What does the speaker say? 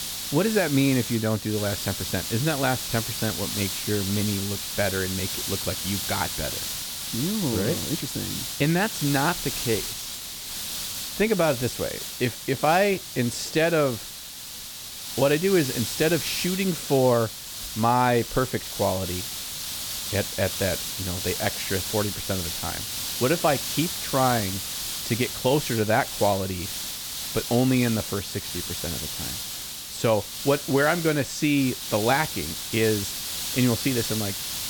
What does that mean if you don't do the last 10%? Isn't that last 10% what makes your mini look better and make it look like you got better? Oh, right? interesting. And that's not the case. Think about it this way. If if I, instead of what I do is instead of shooting for my perfect quality at, at that, you know, the extra 40% of the time, what if I keep trying? to get closer to that quality, but only in the first 60% of the time. So what? where I'm gonna see the lacking is, and you'll see this in like